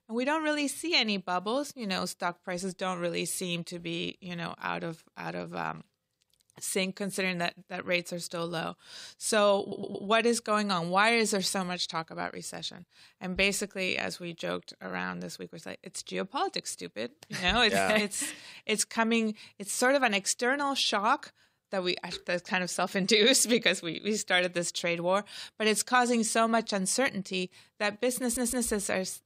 and we don't really see any bubbles. You know, stock prices don't really seem to be, you know, out of out of. Um, Sink, considering that, that rates are still low. So, what is going on? Why is there so much talk about recession? And basically, as we joked around this week, we we're like, it's geopolitics, stupid. You know, it's, yeah. it's it's it's coming. It's sort of an external shock. That we are, That's kind of self induced because we, we started this trade war. But it's causing so much uncertainty that businesses are,